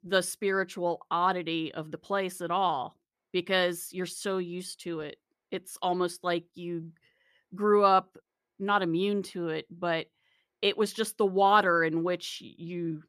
the spiritual oddity of the place at all because you're so used to it. It's almost like you grew up not immune to it, but it was just the water in which you